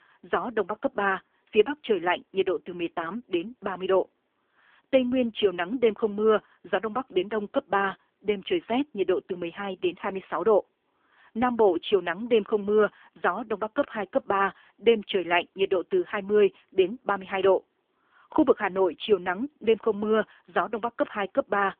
gió đông bắc cấp 3, phía Bắc trời lạnh, nhiệt độ từ 18 đến 30 độ. Tây Nguyên chiều nắng đêm không mưa, gió đông bắc đến đông cấp 3, đêm trời rét, nhiệt độ từ 12 đến 26 độ. Nam Bộ chiều nắng đêm không mưa, gió Đông Bắc cấp 2, cấp 3, đêm trời lạnh, nhiệt độ từ 20 đến 32 độ. Khu vực Hà Nội chiều nắng, đêm không mưa, gió Đông Bắc cấp 2, cấp 3,